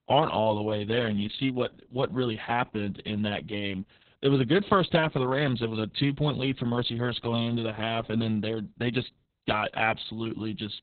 aren't all the way there, and you see what what really happened in that game. It was a good first half of the Rams. It was a two point lead for Mercy Mercyhurst going into the half, and then they are they just got absolutely just